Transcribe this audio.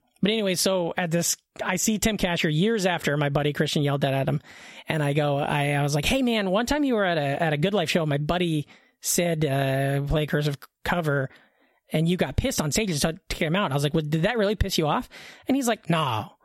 But anyway, so at this, I see Tim Casher years after my buddy Christian yelled that at him. And I go, I I was like, hey, man, one time you were at a at a Good Life show. My buddy said, uh, play of cover. And you got pissed on stage to kick him out. I was like, well, "Did that really piss you off?" And he's like, "No."